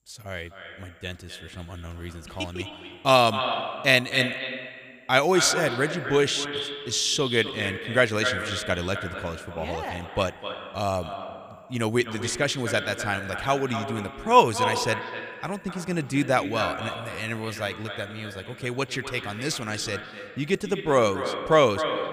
sorry, my dentist for some unknown reasons calling me. um, and and I always said Reggie Bush is, is so good. And congratulations, we just got elected to the College Football yeah. Hall of Fame. But um, you know, we the discussion was at that time like, how would he do in the pros? And I said, I don't think he's gonna do that well. And and everyone was like looked at me. I was like, okay, what's your take on this one? I said, you get to the pros, pros,